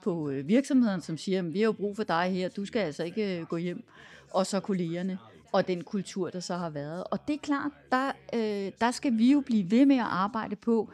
på virksomheden, som siger, vi har jo brug for dig her, du skal altså ikke gå hjem, og så kollegerne og den kultur, der så har været. Og det er klart, der, øh, der skal vi jo blive ved med at arbejde på,